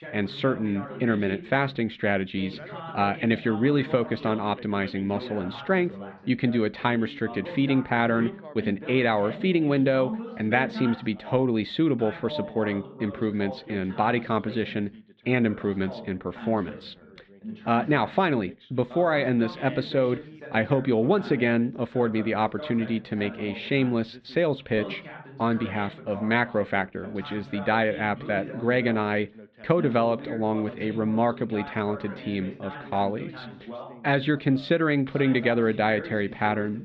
and certain intermittent fasting strategies. Uh, and if you're really focused on optimizing muscle and strength, you can do a time restricted feeding pattern with an eight hour feeding window. And that seems to be totally suitable for supporting improvements in body composition and improvements in performance. Uh, now, finally, before I end this episode, I hope you'll once again afford me the opportunity to make a shameless sales pitch. On behalf of MacroFactor, which is the diet app that Greg and I co developed along with a remarkably talented team of colleagues. As you're considering putting together a dietary pattern